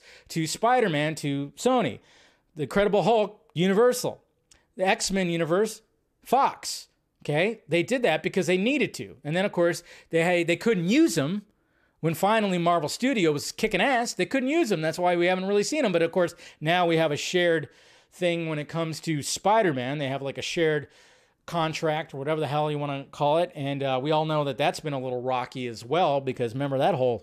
to Spider-Man to Sony, the Incredible Hulk, Universal, the X-Men universe, Fox. Okay, they did that because they needed to. And then of course they they couldn't use them when finally marvel studio was kicking ass they couldn't use them that's why we haven't really seen them but of course now we have a shared thing when it comes to spider-man they have like a shared contract or whatever the hell you want to call it and uh, we all know that that's been a little rocky as well because remember that whole